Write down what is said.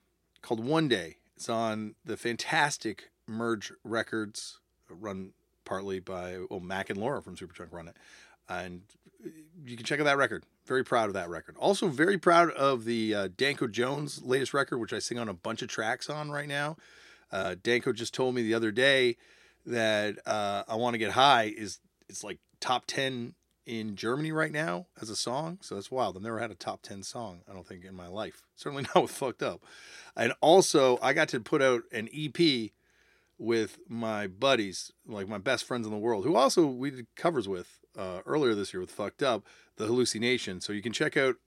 called One Day. It's on the fantastic Merge Records, run partly by well Mac and Laura from Superchunk run it. And you can check out that record. Very proud of that record. Also, very proud of the uh, Danko Jones latest record, which I sing on a bunch of tracks on right now. Uh, Danko just told me the other day that uh, "I Want to Get High" is it's like top ten in Germany right now as a song. So that's wild. I've never had a top ten song, I don't think, in my life. Certainly not with "Fucked Up." And also, I got to put out an EP with my buddies, like my best friends in the world, who also we did covers with. Uh, earlier this year with fucked up the hallucination, so you can check out